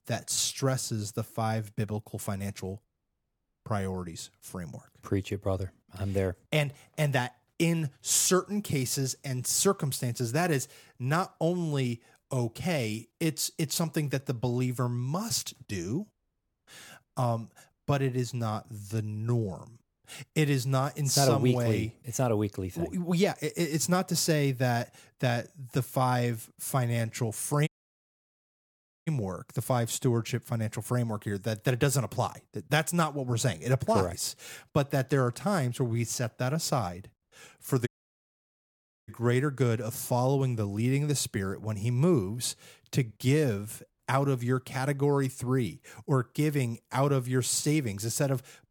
that stresses the five biblical financial priorities framework. Preach it, brother. I'm there. And and that in certain cases and circumstances that is not only okay, it's it's something that the believer must do um but it is not the norm. It is not in not some a weekly, way. It's not a weekly thing. Well, yeah, it, it's not to say that that the five financial framework, the five stewardship financial framework here, that that it doesn't apply. that's not what we're saying. It applies, Correct. but that there are times where we set that aside for the greater good of following the leading of the spirit when he moves to give out of your category three or giving out of your savings instead of